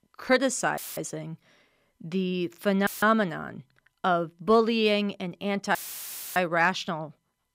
criticizing the phenomenon of bullying and anti-rational